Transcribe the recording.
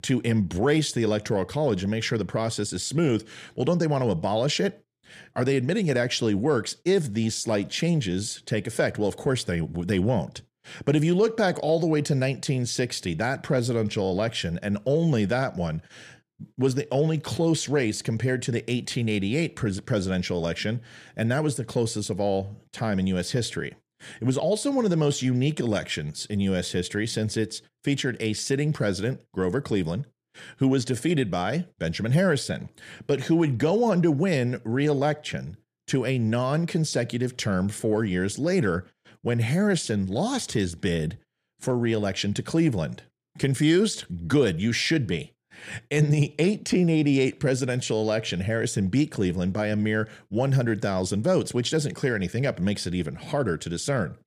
to embrace the Electoral College and make sure the process is smooth, well, don't they want to abolish it? Are they admitting it actually works if these slight changes take effect? Well, of course, they, they won't. But if you look back all the way to 1960, that presidential election, and only that one, was the only close race compared to the 1888 presidential election and that was the closest of all time in US history. It was also one of the most unique elections in US history since it featured a sitting president, Grover Cleveland, who was defeated by Benjamin Harrison, but who would go on to win re-election to a non-consecutive term 4 years later when Harrison lost his bid for re-election to Cleveland. Confused? Good, you should be. In the 1888 presidential election, Harrison beat Cleveland by a mere 100,000 votes, which doesn't clear anything up and makes it even harder to discern.